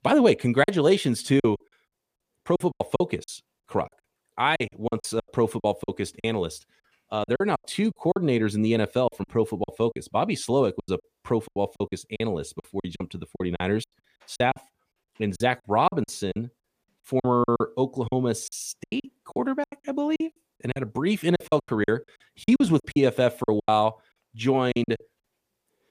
By the way, congratulations to Pro Football Focus Croc. I once a Pro Football focused analyst. Uh, there are now two coordinators in the NFL from Pro Football Focus. Bobby Slowick was a Pro Football Focus analyst before he jumped to the 49ers staff, and Zach Robinson former Oklahoma State quarterback i believe and had a brief NFL career he was with PFF for a while joined